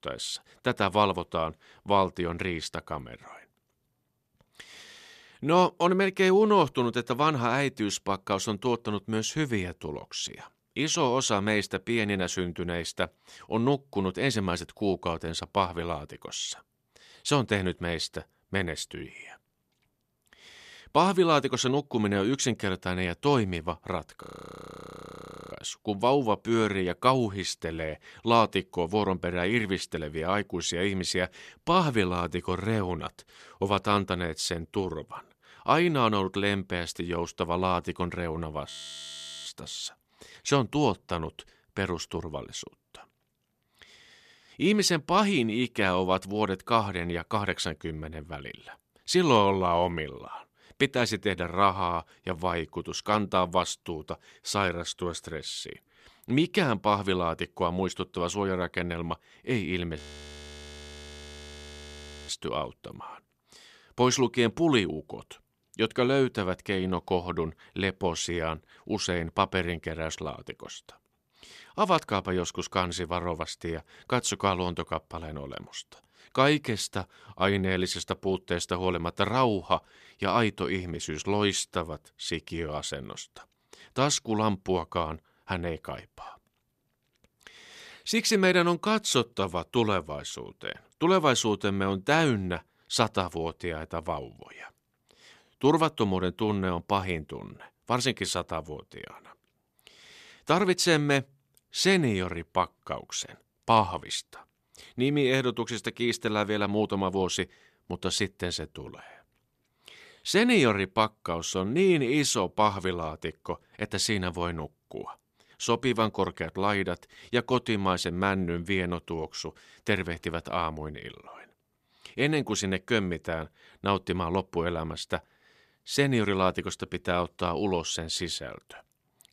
Tätä valvotaan valtion riistakameroin. No, on melkein unohtunut, että vanha äitiyspakkaus on tuottanut myös hyviä tuloksia. Iso osa meistä pieninä syntyneistä on nukkunut ensimmäiset kuukautensa pahvilaatikossa. Se on tehnyt meistä menestyjiä. Pahvilaatikossa nukkuminen on yksinkertainen ja toimiva ratkaisu. Kun vauva pyörii ja kauhistelee laatikkoa vuoron perään irvisteleviä aikuisia ihmisiä, pahvilaatikon reunat ovat antaneet sen turvan aina on ollut lempeästi joustava laatikon reuna vastassa. Se on tuottanut perusturvallisuutta. Ihmisen pahin ikä ovat vuodet kahden ja 80 välillä. Silloin ollaan omillaan. Pitäisi tehdä rahaa ja vaikutus, kantaa vastuuta, sairastua stressiin. Mikään pahvilaatikkoa muistuttava suojarakennelma ei ilmesty auttamaan. Poislukien puliukot, jotka löytävät keinokohdun leposiaan usein paperin Avatkaapa joskus kansi varovasti ja katsokaa luontokappaleen olemusta. Kaikesta aineellisesta puutteesta huolimatta rauha ja aito ihmisyys loistavat sikiöasennosta. Taskulampuakaan hän ei kaipaa. Siksi meidän on katsottava tulevaisuuteen. Tulevaisuutemme on täynnä satavuotiaita vauvoja. Turvattomuuden tunne on pahin tunne, varsinkin satavuotiaana. Tarvitsemme senioripakkauksen pahvista. Nimiehdotuksista kiistellään vielä muutama vuosi, mutta sitten se tulee. Senioripakkaus on niin iso pahvilaatikko, että siinä voi nukkua. Sopivan korkeat laidat ja kotimaisen männyn vienotuoksu tervehtivät aamuin illoin. Ennen kuin sinne kömmitään nauttimaan loppuelämästä, Seniorilaatikosta pitää ottaa ulos sen sisältö.